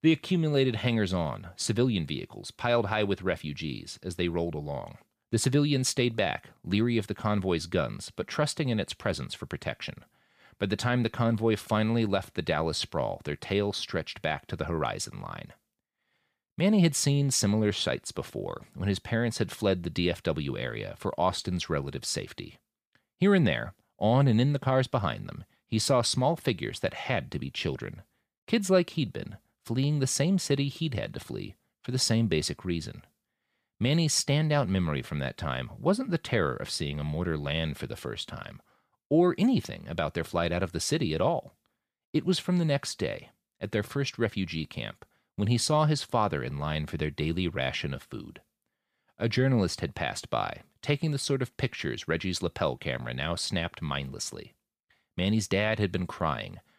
The accumulated hangers on, civilian vehicles piled high with refugees, as they rolled along. The civilians stayed back, leery of the convoy's guns, but trusting in its presence for protection. By the time the convoy finally left the Dallas sprawl, their tails stretched back to the horizon line. Manny had seen similar sights before, when his parents had fled the DFW area for Austin's relative safety. Here and there, on and in the cars behind them, he saw small figures that had to be children, kids like he'd been. Fleeing the same city he'd had to flee for the same basic reason. Manny's standout memory from that time wasn't the terror of seeing a mortar land for the first time, or anything about their flight out of the city at all. It was from the next day, at their first refugee camp, when he saw his father in line for their daily ration of food. A journalist had passed by, taking the sort of pictures Reggie's lapel camera now snapped mindlessly. Manny's dad had been crying,